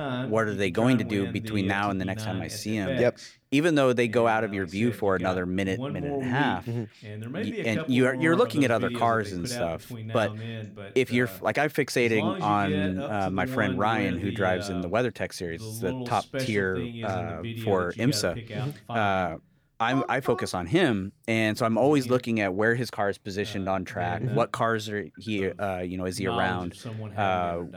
what are they going to do between now and the next time i see them that yep. even though they go out of your view for another minute minute and a half mm-hmm. y- and you are, you're looking at other cars and stuff but if you're like I'm, fixating on uh, my friend Ryan, who drives in the WeatherTech Series, it's the top tier uh, for IMSA. Mm-hmm. Uh, I'm, I focus on him, and so I'm always looking at where his car is positioned on track, mm-hmm. what cars are he, uh, you know, is he around?